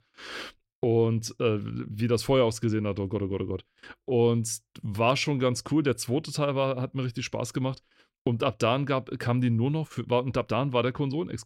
Und äh, wie das vorher ausgesehen hat, oh Gott, oh Gott, oh Gott. Und war schon ganz cool. Der zweite Teil war, hat mir richtig Spaß gemacht. Und ab dahin gab, kam die nur noch für, war, und ab dann war der Konsolen